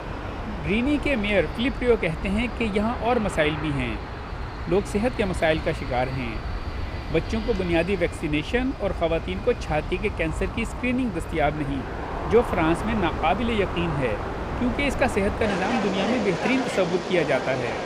گرینی کے میئر فلپریو کہتے ہیں کہ یہاں اور مسائل بھی ہیں لوگ صحت کے مسائل کا شکار ہیں بچوں کو بنیادی ویکسینیشن اور خواتین کو چھاتی کے کینسر کی اسکریننگ دستیاب نہیں جو فرانس میں ناقابل یقین ہے کیونکہ اس کا صحت کا نظام دنیا میں بہترین تصور کیا جاتا ہے